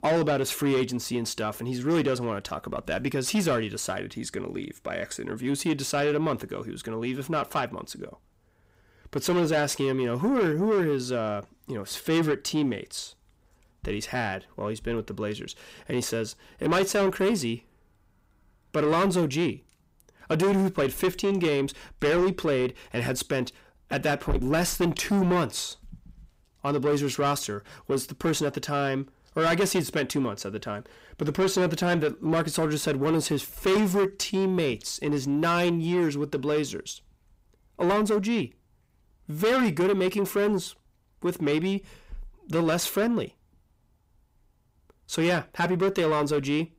all about his free agency and stuff, and he really doesn't want to talk about that because he's already decided he's going to leave. By ex interviews, he had decided a month ago he was going to leave, if not five months ago. But someone is asking him, you know, who are who are his uh, you know his favorite teammates that he's had while he's been with the Blazers, and he says it might sound crazy, but Alonzo G. A dude who played 15 games, barely played, and had spent at that point less than two months on the Blazers roster was the person at the time, or I guess he'd spent two months at the time, but the person at the time that Marcus Aldridge said one of his favorite teammates in his nine years with the Blazers. Alonzo G. Very good at making friends with maybe the less friendly. So yeah, happy birthday, Alonzo G.